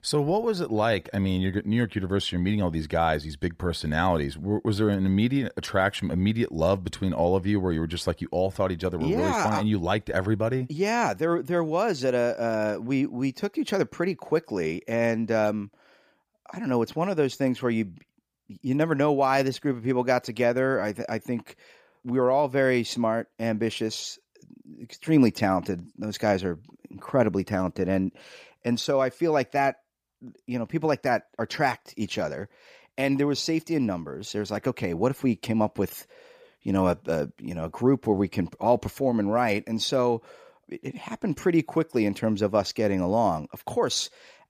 So what was it like? I mean, you're New York University, You're meeting all these guys, these big personalities. W- was there an immediate attraction, immediate love between all of you, where you were just like you all thought each other were yeah. really fun and you liked everybody? Yeah, there there was. At a uh, we we took each other pretty quickly, and um, I don't know. It's one of those things where you you never know why this group of people got together. I th- I think. We were all very smart, ambitious, extremely talented. Those guys are incredibly talented, and and so I feel like that, you know, people like that are attract each other. And there was safety in numbers. There's like, okay, what if we came up with, you know, a, a you know a group where we can all perform and write. And so it happened pretty quickly in terms of us getting along. Of course,